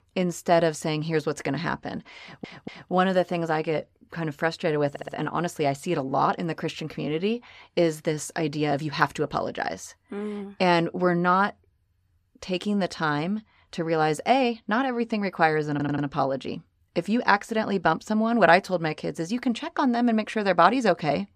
instead of saying, here's what's going to happen. One of the things I get kind of frustrated with, and honestly, I see it a lot in the Christian community, is this idea of you have to apologize. Mm-hmm. And we're not taking the time. To realize, a not everything requires an apology. If you accidentally bump someone, what I told my kids is you can check on them and make sure their body's okay.